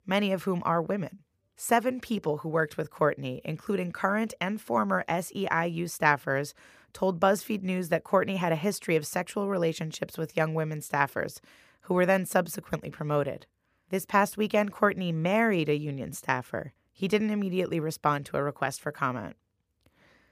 many of whom are women. Seven people who worked with Courtney, including current and former SEIU staffers, told BuzzFeed News that Courtney had a history of sexual relationships with young women staffers, who were then subsequently promoted. This past weekend, Courtney married a union staffer. He didn't immediately respond to a request for comment.